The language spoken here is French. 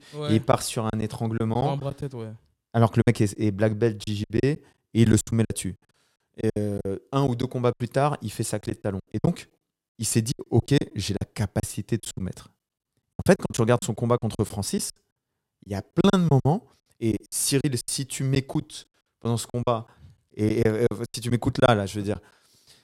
et il part sur un étranglement. Un ouais. Alors que le mec est, est black belt JJB et il le soumet là-dessus. Euh, un ou deux combats plus tard, il fait sa clé de talon. Et donc, il s'est dit, ok, j'ai la capacité de soumettre. Et en fait, quand tu regardes son combat contre Francis, il y a plein de moments. Et Cyril, si tu m'écoutes pendant ce combat, et, et, et si tu m'écoutes là, là je veux dire,